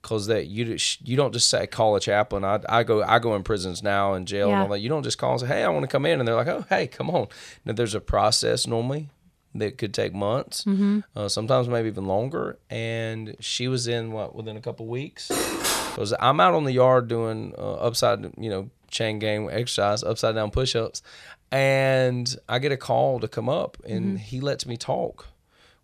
that you just, you don't just say call a chaplain. I, I go I go in prisons now and jail yeah. and all that. You don't just call and say, Hey, I want to come in, and they're like, Oh, hey, come on. Now there's a process normally. That could take months, mm-hmm. uh, sometimes maybe even longer, and she was in what within a couple of weeks. Because I'm out on the yard doing uh, upside, you know, chain game exercise, upside down push-ups, and I get a call to come up, and mm-hmm. he lets me talk